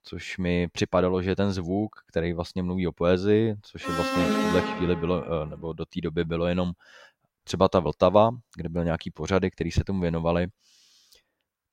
Což mi připadalo, že ten zvuk, který vlastně mluví o poezii, což je vlastně v tuhle chvíli, bylo, nebo do té doby bylo jenom třeba ta vltava, kde byl nějaký pořady, které se tomu věnovali.